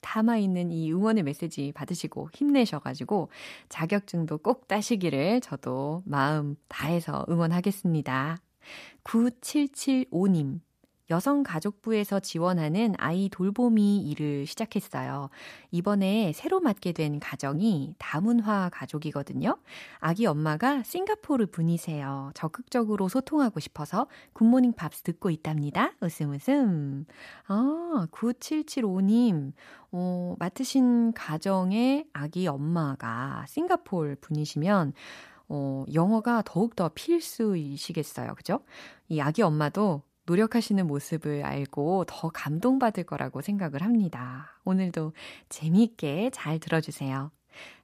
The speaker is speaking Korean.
담아 있는 이 응원의 메시지 받으시고 힘내셔가지고 자격증도 꼭 따시기를 저도 마음 다해서 응원하겠습니다. 9775님. 여성 가족부에서 지원하는 아이 돌봄이 일을 시작했어요. 이번에 새로 맡게 된 가정이 다문화 가족이거든요. 아기 엄마가 싱가포르 분이세요. 적극적으로 소통하고 싶어서 굿모닝 밥스 듣고 있답니다. 웃음웃음. 아, 9775님. 어, 맡으신 가정의 아기 엄마가 싱가포르 분이시면 어, 영어가 더욱 더 필수이시겠어요. 그죠이 아기 엄마도 노력하시는 모습을 알고 더 감동받을 거라고 생각을 합니다. 오늘도 재미있게 잘 들어주세요.